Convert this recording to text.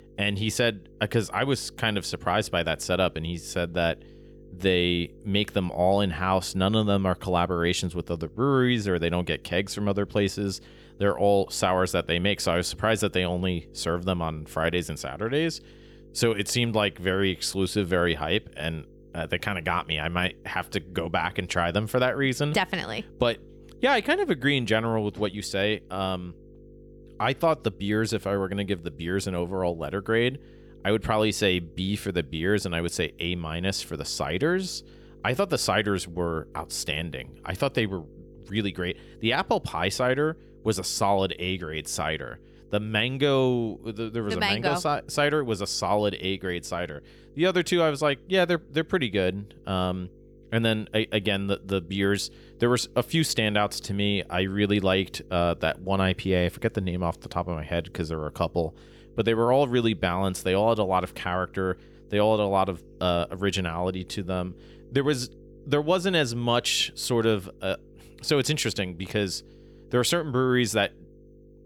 and he said cuz i was kind of surprised by that setup and he said that they make them all in house none of them are collaborations with other breweries or they don't get kegs from other places they're all sours that they make so i was surprised that they only serve them on fridays and saturdays so it seemed like very exclusive very hype and uh, that kind of got me i might have to go back and try them for that reason definitely but yeah i kind of agree in general with what you say um i thought the beers if i were going to give the beers an overall letter grade i would probably say b for the beers and i would say a minus for the ciders i thought the ciders were outstanding i thought they were really great the apple pie cider was a solid a grade cider the mango the, there was the a mango, mango ci- cider was a solid a grade cider the other two i was like yeah they're they're pretty good um and then again, the, the beers. There were a few standouts to me. I really liked uh, that one IPA. I forget the name off the top of my head because there were a couple, but they were all really balanced. They all had a lot of character. They all had a lot of uh, originality to them. There was there wasn't as much sort of. A, so it's interesting because there are certain breweries that